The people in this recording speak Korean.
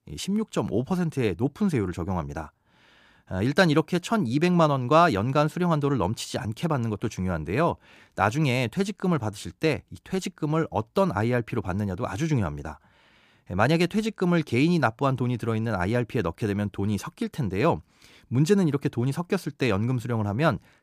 16.5%의 높은 세율을 적용합니다. 일단 이렇게 1,200만원과 연간 수령 한도를 넘치지 않게 받는 것도 중요한데요. 나중에 퇴직금을 받으실 때이 퇴직금을 어떤 IRP로 받느냐도 아주 중요합니다. 만약에 퇴직금을 개인이 납부한 돈이 들어있는 IRP에 넣게 되면 돈이 섞일 텐데요. 문제는 이렇게 돈이 섞였을 때 연금 수령을 하면